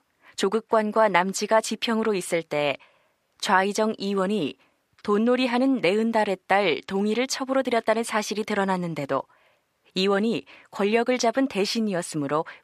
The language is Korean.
조국관과 남지가 지평으로 있을 때좌이정 이원이 돈놀이하는 내은달의 딸 동의를 처부로 드렸다는 사실이 드러났는데도 이원이 권력을 잡은 대신이었으므로